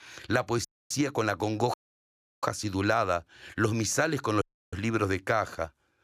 la poesía con la congoja acidulada, los misales con los libros de caja,